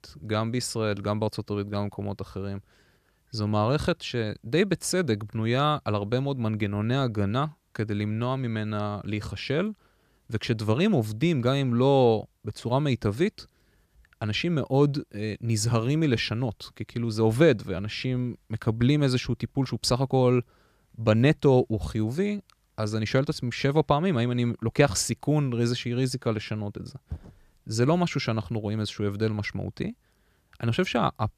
גם בישראל, גם בארצות בארה״ב, גם במקומות אחרים. זו מערכת שדי בצדק בנויה על הרבה מאוד מנגנוני הגנה כדי למנוע ממנה להיכשל. וכשדברים עובדים, גם אם לא בצורה מיטבית, אנשים מאוד נזהרים מלשנות, כי כאילו זה עובד, ואנשים מקבלים איזשהו טיפול שהוא בסך הכל בנטו הוא חיובי, אז אני שואל את עצמי שבע פעמים, האם אני לוקח סיכון איזושהי ריזיקה לשנות את זה? זה לא משהו שאנחנו רואים איזשהו הבדל משמעותי. אני חושב